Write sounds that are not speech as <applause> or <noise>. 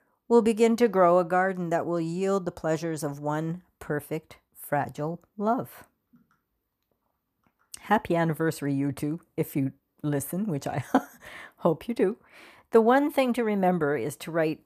will begin to grow a garden that will yield the pleasures of one perfect, fragile love. Happy anniversary, you two, if you listen, which I <laughs> hope you do. The one thing to remember is to write